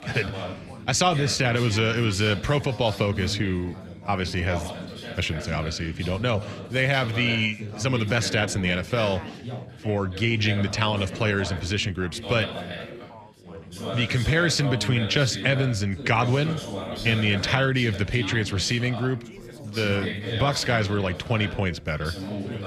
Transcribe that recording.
good. I saw this stat. It was a it was a Pro Football Focus who obviously has I shouldn't say obviously if you don't know they have the some of the best stats in the NFL for gauging the talent of players and position groups but the comparison between just evans and godwin and the entirety of the patriots receiving group the bucks guys were like 20 points better